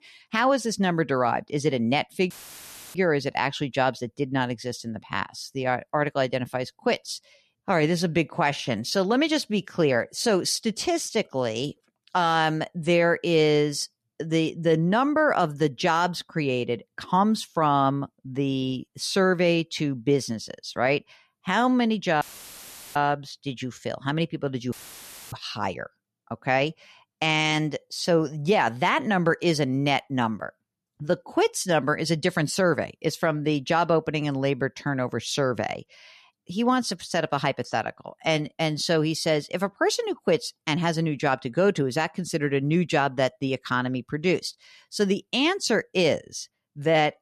how is this number derived? is it a net figure or is it actually jobs that did not exist in the past? the article identifies quits. all right, this is a big question. so let me just be clear. so statistically, um, there is the, the number of the jobs created comes from the survey to businesses, right? how many jobs did you fill how many people did you hire okay and so yeah that number is a net number the quits number is a different survey it's from the job opening and labor turnover survey he wants to set up a hypothetical and and so he says if a person who quits and has a new job to go to is that considered a new job that the economy produced so the answer is that